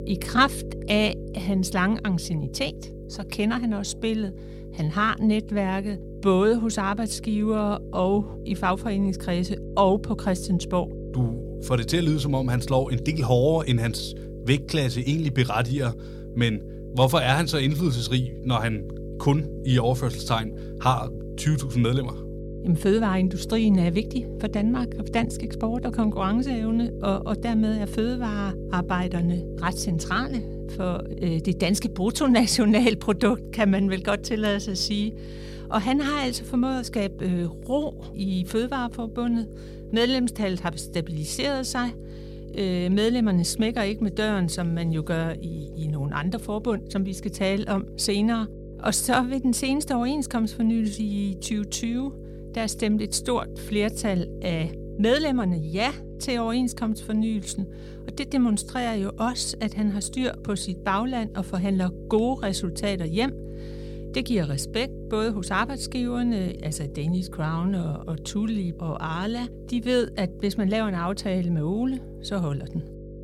i kraft af hans lange angstinitet, så kender han også spillet. Han har netværket både hos arbejdsgiver og i fagforeningskredse og på Christiansborg. Du får det til at lyde, som om han slår en del hårdere, end hans vægtklasse egentlig berettiger, men hvorfor er han så indflydelsesrig, når han kun i overførselstegn har 20.000 medlemmer? Jamen fødevareindustrien er vigtig for Danmark og dansk eksport og konkurrenceevne, og, og dermed er fødevarearbejderne ret centrale for øh, det danske produkt, kan man vel godt tillade sig at sige. Og han har altså formået at skabe øh, ro i Fødevareforbundet. Medlemstallet har stabiliseret sig medlemmerne smækker ikke med døren, som man jo gør i, i nogle andre forbund, som vi skal tale om senere. Og så ved den seneste overenskomstfornyelse i 2020, der stemte et stort flertal af medlemmerne ja til overenskomstfornyelsen. Og det demonstrerer jo også, at han har styr på sit bagland og forhandler gode resultater hjem. Det giver respekt både hos arbejdsgiverne, altså Danish Crown og, og Tulip og Arla. De ved, at hvis man laver en aftale med Ole så holder den.